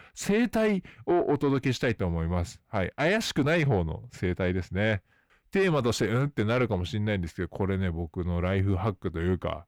生態をお届けしたいと思います。はい。怪しくない方の生態ですね。テーマとしてうんってなるかもしれないんですけど、これね、僕のライフハックというか